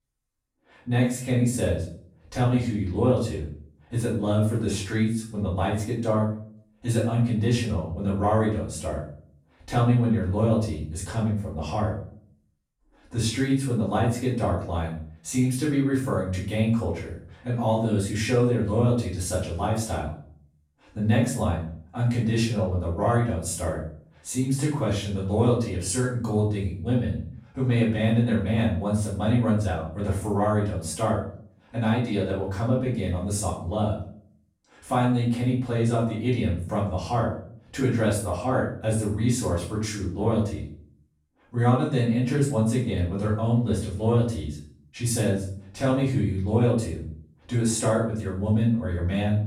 Next, Kenny says, Tell me who you loyal to. Is it love for the streets when the lights get dark? Is it unconditional when the Rari don't start? Tell me when your loyalty is coming from the heart. The streets when the lights get dark line. Seems to be referring to gang culture and all those who show their loyalty to such a lifestyle. The next line, unconditional when the Rari don't start, seems to question the loyalty of certain gold digging women who may abandon their man once the money runs out or the Ferrari don't start, an idea that will come up again on the song Love. Finally, Kenny plays off the idiom from the heart to address the heart as the resource for true loyalty. Rihanna then enters once again with her own list of loyalties. She says, Tell me who you're loyal to. Do it start with your woman or your man?